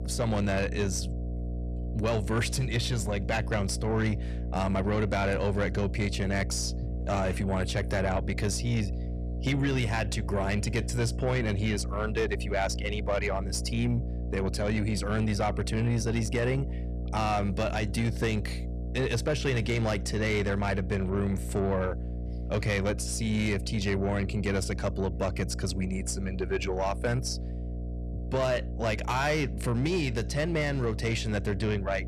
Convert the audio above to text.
someone that is well versed in issues like background story. Um, I wrote about it over at GoPHNX. Uh, if you want to check that out, because he's, he really had to grind to get to this point, and he has earned it. If you ask anybody on this team, they will tell you he's earned these opportunities that he's getting. Um, but I do think, especially in a game like today, there might have been room for. Okay, let's see if TJ Warren can get us a couple of buckets because we need some individual offense. But like I, for me, the 10-man rotation that they're doing